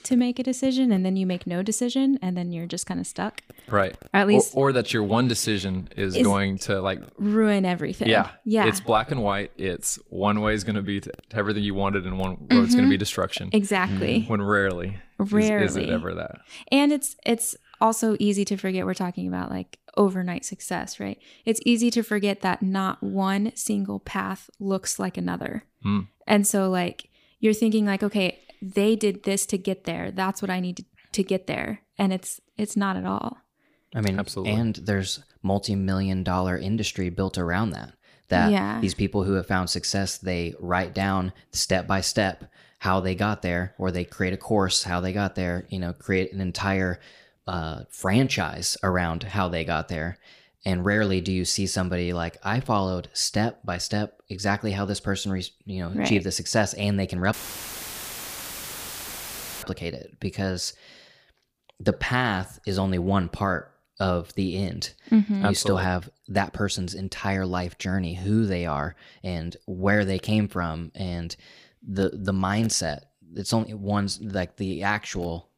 to make a decision, and then you make no decision, and then you're just kind of stuck. Right. Or, at least or, or that your one decision is, is going to like ruin everything. Yeah. Yeah. It's black and white. It's one way is going to be everything you wanted, and one mm-hmm. way it's going to be destruction. Exactly. Mm-hmm. When rarely, rarely, is, is it ever that. And it's it's also easy to forget we're talking about like overnight success right it's easy to forget that not one single path looks like another mm. and so like you're thinking like okay they did this to get there that's what i need to, to get there and it's it's not at all i mean absolutely and there's multi-million dollar industry built around that that yeah. these people who have found success they write down step by step how they got there or they create a course how they got there you know create an entire uh, franchise around how they got there and rarely do you see somebody like I followed step by step exactly how this person re- you know achieved right. the success and they can replicate it because the path is only one part of the end mm-hmm. you Absolutely. still have that person's entire life journey who they are and where they came from and the the mindset it's only ones like the actual